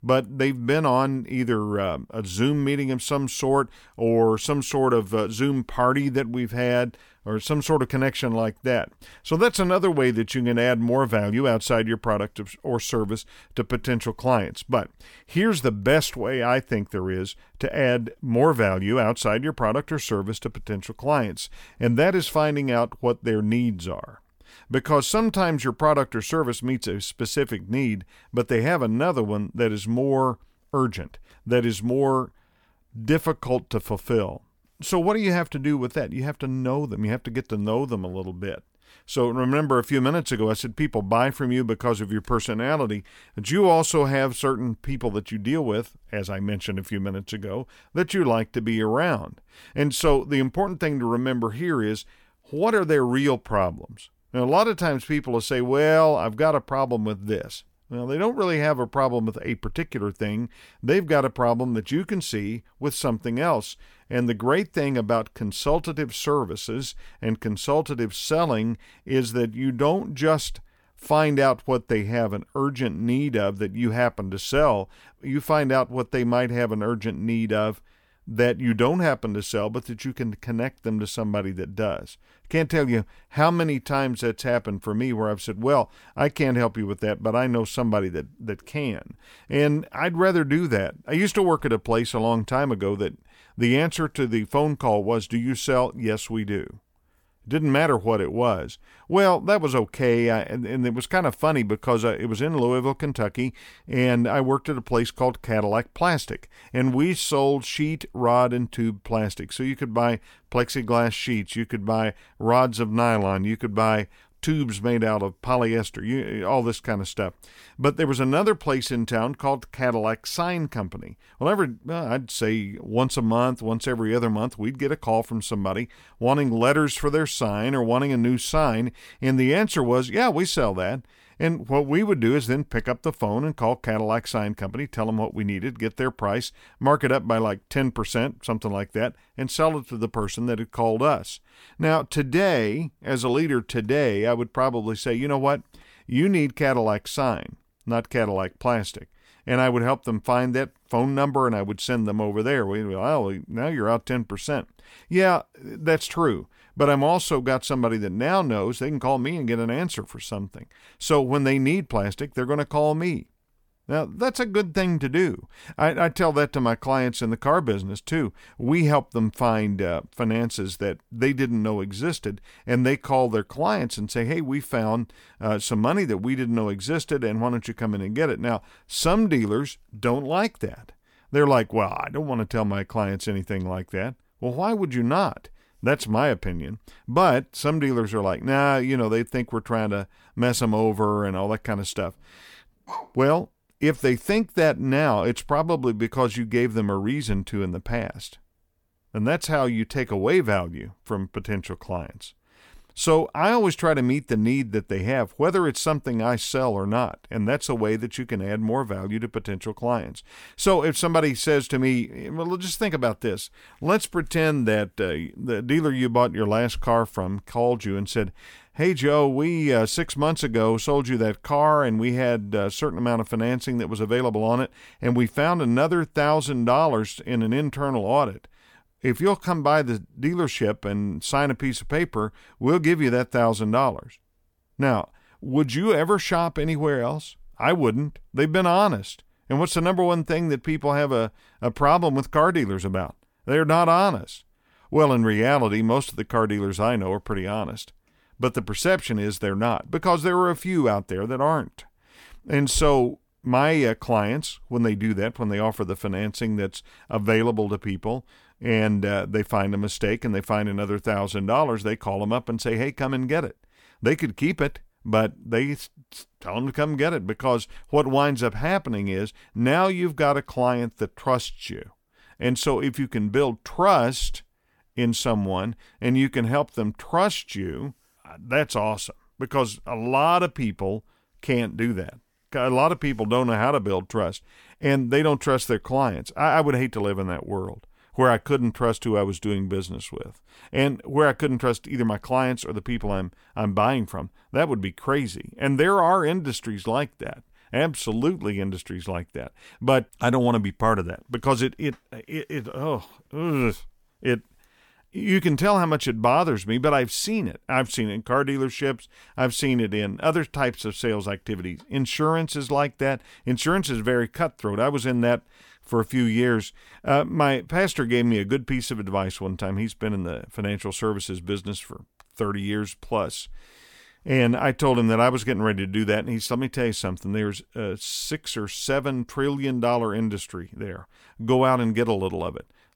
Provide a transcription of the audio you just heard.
but they've been on either uh, a Zoom meeting of some sort or some sort of uh, Zoom party that we've had or some sort of connection like that. So that's another way that you can add more value outside your product or service to potential clients. But here's the best way I think there is to add more value outside your product or service to potential clients, and that is finding out what their needs are. Because sometimes your product or service meets a specific need, but they have another one that is more urgent, that is more difficult to fulfill. So, what do you have to do with that? You have to know them. You have to get to know them a little bit. So, remember a few minutes ago, I said people buy from you because of your personality, but you also have certain people that you deal with, as I mentioned a few minutes ago, that you like to be around. And so, the important thing to remember here is what are their real problems? Now, a lot of times people will say, Well, I've got a problem with this. Now, well, they don't really have a problem with a particular thing. They've got a problem that you can see with something else. And the great thing about consultative services and consultative selling is that you don't just find out what they have an urgent need of that you happen to sell, you find out what they might have an urgent need of. That you don't happen to sell, but that you can connect them to somebody that does. Can't tell you how many times that's happened for me where I've said, well, I can't help you with that, but I know somebody that, that can. And I'd rather do that. I used to work at a place a long time ago that the answer to the phone call was, do you sell? Yes, we do. Didn't matter what it was. Well, that was okay. I, and, and it was kind of funny because I, it was in Louisville, Kentucky, and I worked at a place called Cadillac Plastic. And we sold sheet, rod, and tube plastic. So you could buy plexiglass sheets, you could buy rods of nylon, you could buy. Tubes made out of polyester, all this kind of stuff. But there was another place in town called the Cadillac Sign Company. Well, every, well, I'd say once a month, once every other month, we'd get a call from somebody wanting letters for their sign or wanting a new sign. And the answer was, yeah, we sell that. And what we would do is then pick up the phone and call Cadillac Sign Company, tell them what we needed, get their price, mark it up by like 10%, something like that, and sell it to the person that had called us. Now, today, as a leader today, I would probably say, you know what? You need Cadillac Sign, not Cadillac Plastic. And I would help them find that phone number and I would send them over there. Be, well, now you're out 10%. Yeah, that's true. But I'm also got somebody that now knows they can call me and get an answer for something. So when they need plastic, they're going to call me. Now that's a good thing to do. I, I tell that to my clients in the car business too. We help them find uh, finances that they didn't know existed, and they call their clients and say, "Hey, we found uh, some money that we didn't know existed, and why don't you come in and get it?" Now some dealers don't like that. They're like, "Well, I don't want to tell my clients anything like that." Well, why would you not? That's my opinion. But some dealers are like, nah, you know, they think we're trying to mess them over and all that kind of stuff. Well, if they think that now, it's probably because you gave them a reason to in the past. And that's how you take away value from potential clients. So, I always try to meet the need that they have, whether it's something I sell or not. And that's a way that you can add more value to potential clients. So, if somebody says to me, well, just think about this. Let's pretend that uh, the dealer you bought your last car from called you and said, Hey, Joe, we uh, six months ago sold you that car and we had a certain amount of financing that was available on it. And we found another $1,000 in an internal audit. If you'll come by the dealership and sign a piece of paper, we'll give you that thousand dollars. Now, would you ever shop anywhere else? I wouldn't. They've been honest. And what's the number one thing that people have a, a problem with car dealers about? They're not honest. Well, in reality, most of the car dealers I know are pretty honest. But the perception is they're not, because there are a few out there that aren't. And so, my uh, clients, when they do that, when they offer the financing that's available to people, and uh, they find a mistake and they find another $1,000, they call them up and say, hey, come and get it. They could keep it, but they tell them to come get it because what winds up happening is now you've got a client that trusts you. And so if you can build trust in someone and you can help them trust you, that's awesome because a lot of people can't do that. A lot of people don't know how to build trust and they don't trust their clients. I, I would hate to live in that world. Where I couldn't trust who I was doing business with, and where I couldn't trust either my clients or the people I'm I'm buying from, that would be crazy. And there are industries like that, absolutely industries like that. But I don't want to be part of that because it it it, it oh it. it you can tell how much it bothers me, but I've seen it. I've seen it in car dealerships. I've seen it in other types of sales activities. Insurance is like that. Insurance is very cutthroat. I was in that for a few years. Uh, my pastor gave me a good piece of advice one time. He's been in the financial services business for 30 years plus, plus. and I told him that I was getting ready to do that. And he said, let me tell you something. There's a six or seven trillion dollar industry there. Go out and get a little of it.